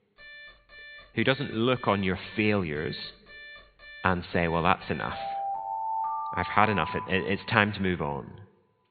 Who doesn't look on your failures and say, Well, that's enough. I've had enough. It, it, it's time to move on.